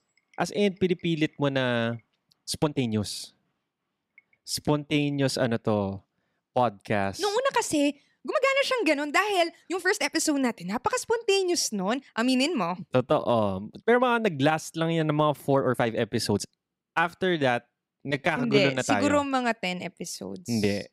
as in, pinipilit mo na spontaneous. Spontaneous, ano to, podcast. Nung una kasi, gumagana siyang ganun dahil yung first episode natin, napaka-spontaneous nun. Aminin mo. Totoo. Pero mga nag lang yan ng mga four or five episodes. After that, Nagkakagulo na tayo. Siguro mga 10 episodes. Hindi.